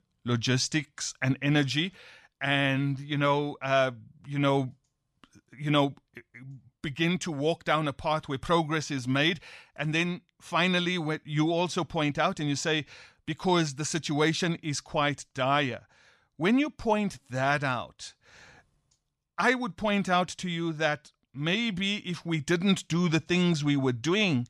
logistics and energy and you know, uh, you know, you know, begin to walk down a path where progress is made. And then finally, what you also point out and you say, because the situation is quite dire. When you point that out, I would point out to you that maybe if we didn't do the things we were doing,